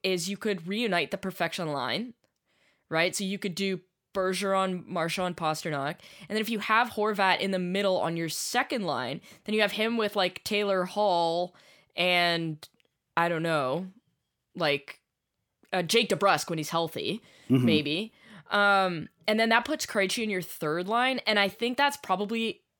is you could reunite the perfection line right so you could do Bergeron, Marshawn, and Posternak. And then if you have Horvat in the middle on your second line, then you have him with like Taylor Hall and I don't know, like uh, Jake DeBrusque when he's healthy, mm-hmm. maybe. Um, and then that puts Krejci in your third line. And I think that's probably